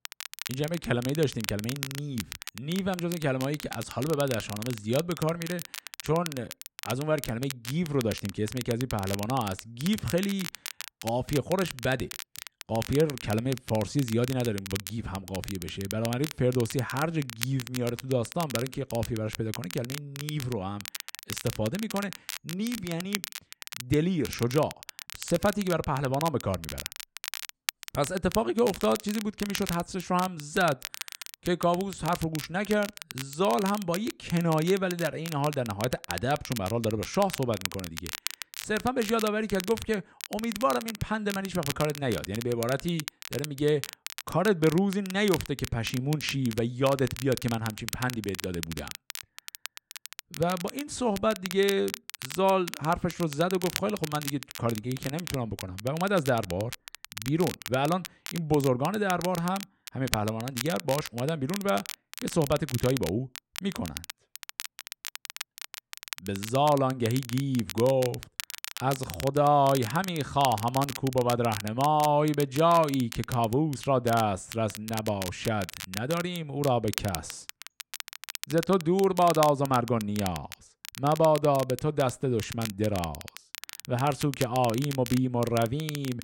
اینجا همه کلمه داشتیم کلمه نیو نیو هم جز این کلمه هایی که از حال به بعد در شانامه زیاد به کار میره چون از اون کلمه گیف رو داشتیم که اسم یکی از ها است گیف خیلی قافیه خورش بده قافیه کلمه فارسی زیادی نداریم با گیف هم قافیه بشه برای فردوسی هر جا گیف میاره تو داستان برای اینکه قافیه براش پیدا کنه کلمه نیو رو هم استفاده میکنه نیو یعنی دلیر شجاع صفتی که برای ها به کار میبرن پس اتفاقی که افتاد چیزی بود که میشد حدسش رو هم زد که کاووس حرف رو گوش نکرد زال هم با یک کنایه ولی در این حال در نهایت ادب چون به حال داره با شاه صحبت میکنه دیگه صرفا بهش یادآوری کرد گفت که امیدوارم این پند من هیچ وقت به کارت نیاد یعنی به عبارتی داره میگه کارت به روزی نیفته که پشیمون شی و یادت بیاد که من همچین پندی به داده بودم و با این صحبت دیگه زال حرفش رو زد و گفت خیلی خب من دیگه کار دیگه ای که نمیتونم بکنم و اومد از دربار بیرون و الان این بزرگان دربار هم همه پهلوانان دیگر باش اومدن بیرون و یه صحبت کوتاهی با او میکنند به زالانگهی گیف گفت از خدای همی همان کوب و رهنمای به جایی که کابوس را دست رز نباشد نداریم او را به کس ز تو دور باد و مرگ و نیاز مبادا به تو دست دشمن دراز و هر سو که آییم و بیم و رویم